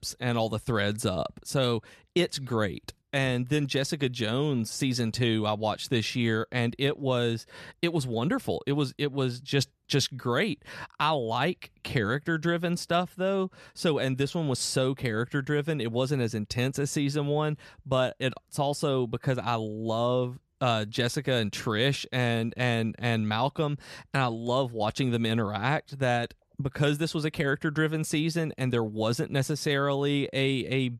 and all the threads up. So it's great and then jessica jones season two i watched this year and it was it was wonderful it was it was just just great i like character driven stuff though so and this one was so character driven it wasn't as intense as season one but it's also because i love uh, jessica and trish and and and malcolm and i love watching them interact that because this was a character driven season and there wasn't necessarily a a